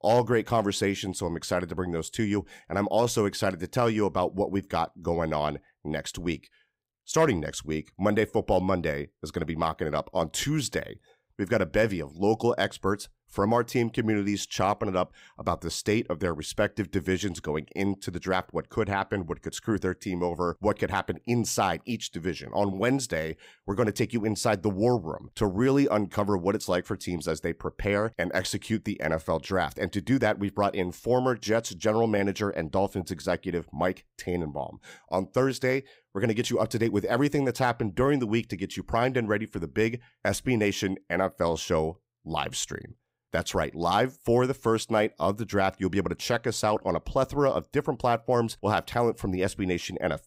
All great conversations. So I'm excited to bring those to you. And I'm also excited to tell you about what we've got going on next week. Starting next week, Monday Football Monday is going to be mocking it up. On Tuesday, we've got a bevy of local experts. From our team communities chopping it up about the state of their respective divisions going into the draft. What could happen? What could screw their team over? What could happen inside each division? On Wednesday, we're going to take you inside the war room to really uncover what it's like for teams as they prepare and execute the NFL draft. And to do that, we've brought in former Jets general manager and Dolphins executive, Mike Tainenbaum. On Thursday, we're going to get you up to date with everything that's happened during the week to get you primed and ready for the big SB Nation NFL show live stream. That's right. Live for the first night of the draft. You'll be able to check us out on a plethora of different platforms. We'll have talent from the SB Nation